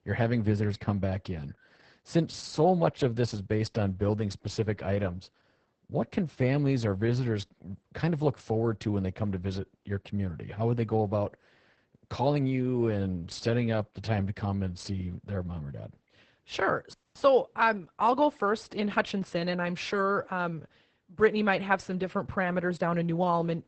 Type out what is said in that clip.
you're having visitors come back in. Since so much of this is based on building specific items, what can families or visitors kind of look forward to when they come to visit your community? How would they go about calling you and setting up the time to come and see their mom or dad sure so um, i'll go first in hutchinson and i'm sure um, brittany might have some different parameters down in new ulm and